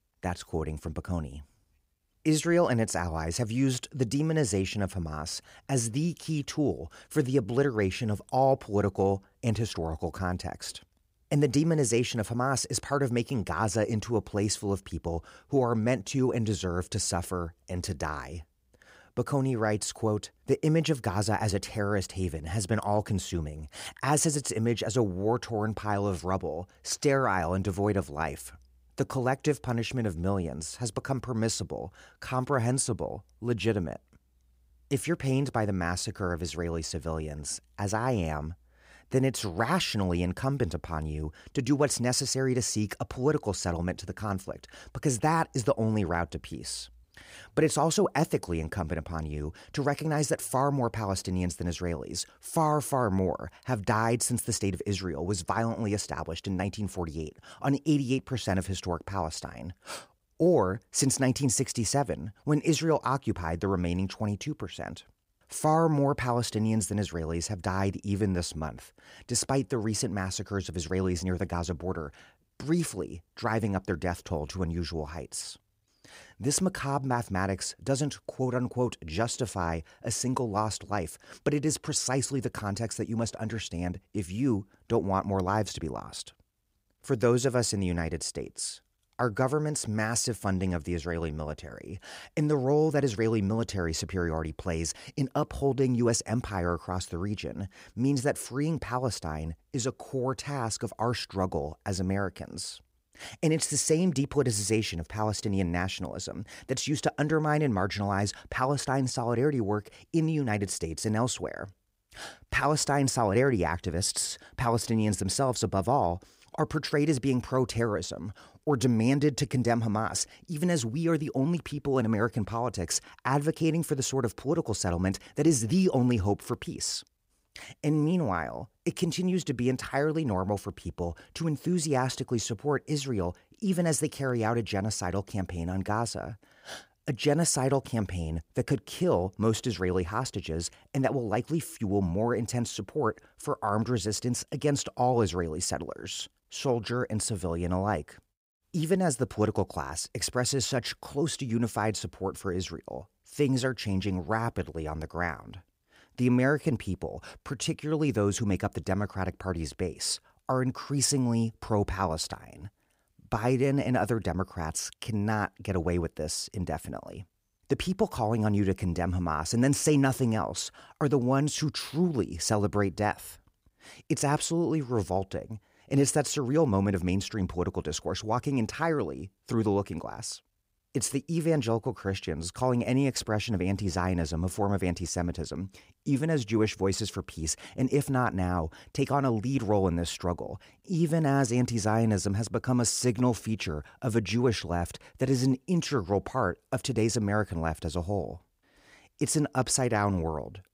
That's quoting from Bocconi. Israel and its allies have used the demonization of Hamas as the key tool for the obliteration of all political and historical context. And the demonization of Hamas is part of making Gaza into a place full of people who are meant to and deserve to suffer and to die. Bacconi writes, quote, the image of Gaza as a terrorist haven has been all-consuming, as has its image as a war-torn pile of rubble, sterile and devoid of life. The collective punishment of millions has become permissible, comprehensible, legitimate. If you're pained by the massacre of Israeli civilians, as I am, then it's rationally incumbent upon you to do what's necessary to seek a political settlement to the conflict, because that is the only route to peace. But it's also ethically incumbent upon you to recognize that far more Palestinians than Israelis, far, far more, have died since the state of Israel was violently established in 1948 on 88% of historic Palestine, or since 1967, when Israel occupied the remaining 22%. Far more Palestinians than Israelis have died even this month, despite the recent massacres of Israelis near the Gaza border briefly driving up their death toll to unusual heights. This macabre mathematics doesn't quote unquote justify a single lost life, but it is precisely the context that you must understand if you don't want more lives to be lost. For those of us in the United States, our government's massive funding of the Israeli military and the role that Israeli military superiority plays in upholding U.S. empire across the region means that freeing Palestine is a core task of our struggle as Americans. And it's the same depoliticization of Palestinian nationalism that's used to undermine and marginalize Palestine solidarity work in the United States and elsewhere. Palestine solidarity activists, Palestinians themselves above all, are portrayed as being pro terrorism or demanded to condemn Hamas, even as we are the only people in American politics advocating for the sort of political settlement that is the only hope for peace. And meanwhile, it continues to be entirely normal for people to enthusiastically support Israel even as they carry out a genocidal campaign on Gaza. A genocidal campaign that could kill most Israeli hostages and that will likely fuel more intense support for armed resistance against all Israeli settlers, soldier and civilian alike. Even as the political class expresses such close to unified support for Israel, things are changing rapidly on the ground. The American people, particularly those who make up the Democratic Party's base, are increasingly pro-Palestine. Biden and other Democrats cannot get away with this indefinitely. The people calling on you to condemn Hamas and then say nothing else are the ones who truly celebrate death. It's absolutely revolting, and it's that surreal moment of mainstream political discourse walking entirely through the looking glass. It's the evangelical Christians calling any expression of anti-Zionism a form of anti-Semitism, even as Jewish voices for peace, and if not now, take on a lead role in this struggle, even as anti-Zionism has become a signal feature of a Jewish left that is an integral part of today's American left as a whole. It's an upside-down world